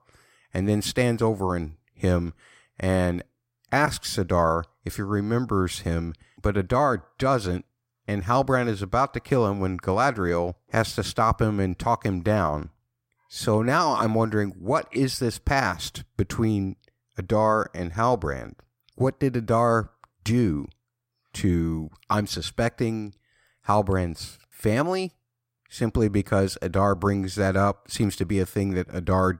and then stands over him and asks adar if he remembers him but adar doesn't and halbrand is about to kill him when galadriel has to stop him and talk him down so now i'm wondering what is this past between adar and halbrand what did adar do to, I'm suspecting, Halbrand's family, simply because Adar brings that up. Seems to be a thing that Adar